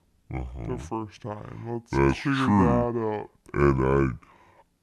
the first time. Let's That's clear true. that up. And I,